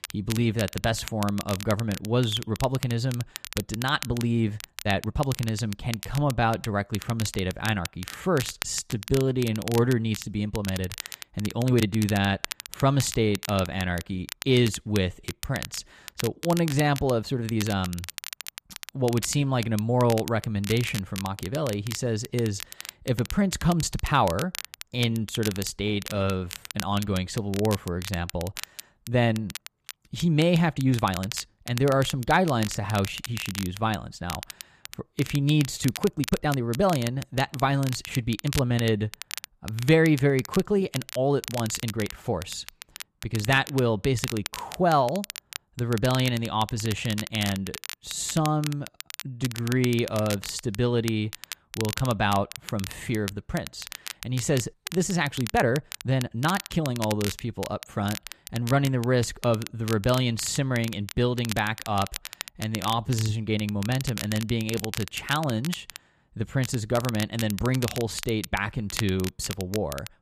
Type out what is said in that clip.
He believed that the best form of government was republicanism, but did not believe that republicanism can come about directly from a state of anarchy. First, stability and order needs to be implemented. And the only way to do that. From a state of anarchy is with a prince. So, one example of sort of these, um, what would seem like an immoral recommendation from Machiavelli, he says, is if a prince comes to power in sort of a state of an ongoing civil war, for example, then he may have to use violence. And there are some guidelines to how he should use violence. Now, if he needs to quickly put down the rebellion, that violence should be implemented. Very, very quickly and all at once in great force, because that will basically quell the rebellion and the opposition, and some degree of stability will come about from fear of the prince. And he says this is actually better than not killing all those people up front and running the risk of the rebellion simmering and building back up, and the opposition gaining momentum, and then being able to challenge the prince's government and then bring the whole state back into civil war